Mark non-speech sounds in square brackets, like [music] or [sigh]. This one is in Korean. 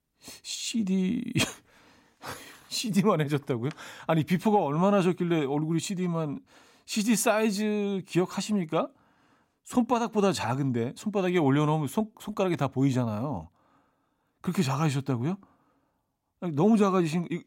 CD, [laughs] CD만 해졌다고요? 아니, 비포가 얼마나 좋길래 얼굴이 CD만, CD 사이즈 기억하십니까? 손바닥보다 작은데, 손바닥에 올려놓으면 손, 손가락이 다 보이잖아요. 그렇게 작아지셨다고요? 너무 작아지신